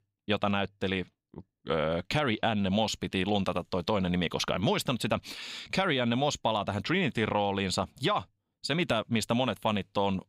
jota näytteli äh, Carrie Anne Moss, piti luntata toi toinen nimi, koska en muistanut sitä. Carrie Anne Moss palaa tähän Trinity-rooliinsa, ja... Se, mistä monet fanit on